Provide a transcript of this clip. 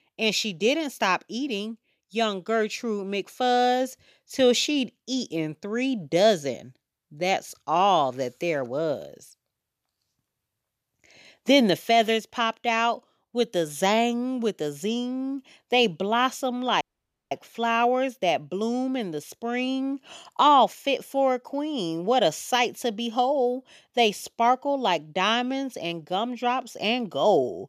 And she didn't stop eating young Gertrude McFuzz till she'd eaten three dozen. That's all that there was. Then the feathers popped out with the zang with the zing they blossom like flowers that bloom in the spring all fit for a queen what a sight to behold they sparkle like diamonds and gumdrops and gold